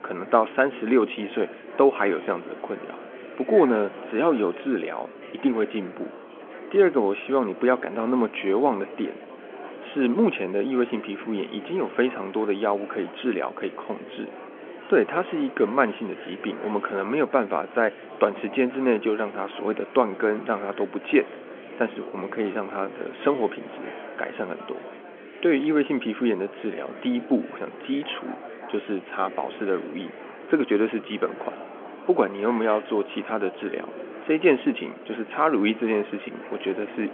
可能到三十六七岁都还有这样子的困扰。不过呢，只要有治疗，一定会进步。第二个，我希望你不要感到那么绝望的点。是目前的异味性皮肤炎已经有非常多的药物可以治疗、可以控制。对，它是一个慢性的疾病，我们可能没有办法在短时间之内就让它所谓的断根，让它都不见。但是我们可以让它的生活品质改善很多。对于异味性皮肤炎的治疗，第一步，我想基础就是擦保湿的乳液，这个绝对是基本款。不管你有没有要做其他的治疗，这一件事情就是擦乳液这件事情，我觉得是